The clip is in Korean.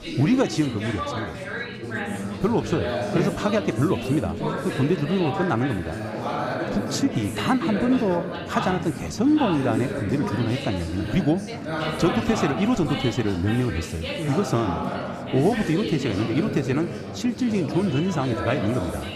우리가 지은 건물이 없습니다. 별로 없어요. 그래서 네. 파괴할 게 별로 없습니다. 네. 군대 주둔으로 끝나는 겁니다. 북측이 단한 번도 하지 않았던 개성공단의 군대를 주둔하겠다는 이야기는 그리고 전투태세를 1호 전투태세를 명령을 했어요. 네. 이것은 5호부터 1호 태세가 있는데 1호 태세는 실질적인 주전진 상황에 들어가 있는 겁니다.